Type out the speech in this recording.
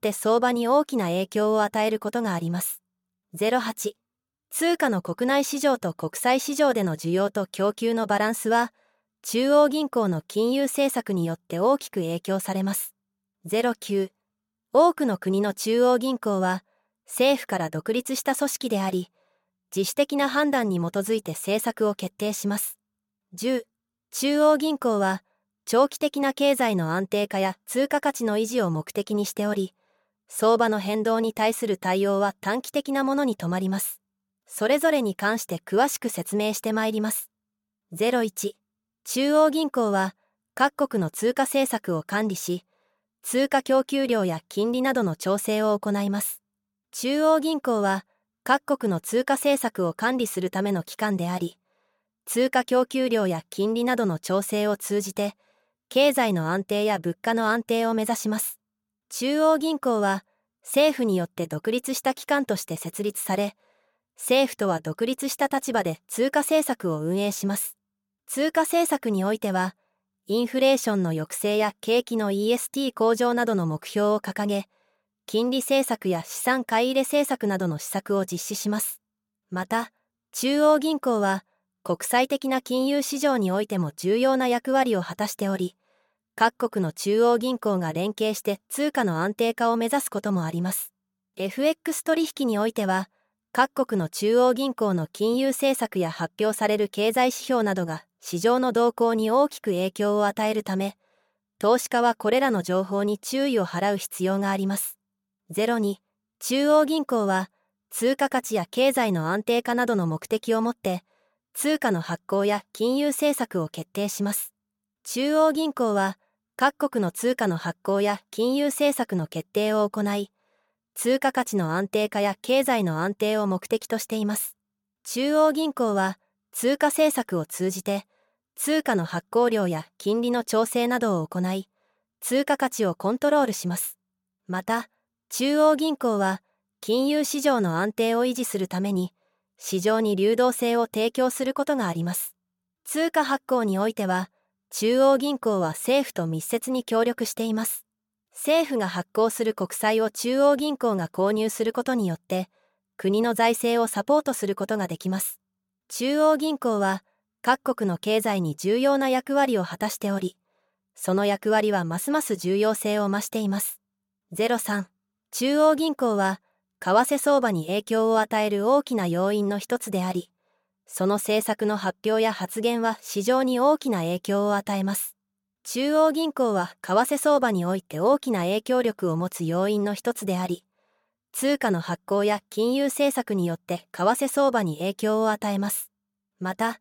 て相場に大きな影響を与えることがあります。08. 通貨の国内市場と国際市場での需要と供給のバランスは、中央銀行の金融政策によって大きく影響されます。09. 多くの国の中央銀行は、政府から独立した組織であり、自主的な判断に基づいて政策を決定します。10。中央銀行は、長期的な経済の安定化や通貨価値の維持を目的にしており、相場のの変動ににに対対すすする対応は短期的なもまままりりまそれぞれぞ関しししてて詳しく説明してまいります01中央銀行は各国の通貨政策を管理し通貨供給量や金利などの調整を行います中央銀行は各国の通貨政策を管理するための機関であり通貨供給量や金利などの調整を通じて経済の安定や物価の安定を目指します中央銀行は政府によって独立した機関として設立され、政府とは独立した立場で通貨政策を運営します。通貨政策においては、インフレーションの抑制や景気の EST 向上などの目標を掲げ、金利政策や資産買い入れ政策などの施策を実施します。また、中央銀行は国際的な金融市場においても重要な役割を果たしており、各国の中央銀行が連携して通貨の安定化を目指すこともあります。FX 取引においては、各国の中央銀行の金融政策や発表される経済指標などが市場の動向に大きく影響を与えるため、投資家はこれらの情報に注意を払う必要があります。02、中央銀行は通貨価値や経済の安定化などの目的を持って、通貨の発行や金融政策を決定します。中央銀行は、各国の通貨の発行や金融政策の決定を行い、通貨価値の安定化や経済の安定を目的としています。中央銀行は通貨政策を通じて、通貨の発行量や金利の調整などを行い、通貨価値をコントロールします。また、中央銀行は金融市場の安定を維持するために、市場に流動性を提供することがあります。通貨発行においては、中央銀行は政府と密接に協力しています。政府が発行する国債を中央銀行が購入することによって国の財政をサポートすることができます。中央銀行は各国の経済に重要な役割を果たしており、その役割はますます重要性を増しています。03。中央銀行は為替相場に影響を与える大きな要因の一つであり、その政策の発表や発言は市場に大きな影響を与えます。中央銀行は為替相場において大きな影響力を持つ要因の一つであり、通貨の発行や金融政策によって為替相場に影響を与えます。また